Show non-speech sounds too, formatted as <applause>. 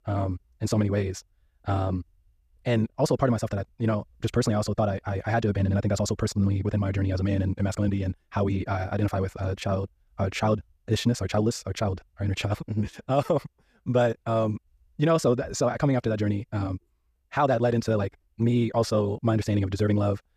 um, in so many ways, um, and also a part of myself that I you know just personally I also thought I I I had to abandon, and I think that's also personally within my journey as a man and, and masculinity and how we uh, identify with a child. Our childishness, our childless, our child, our inner child. <laughs> um, but, um, you know, so that, so coming after that journey, um, how that led into like me, also my understanding of deserving love,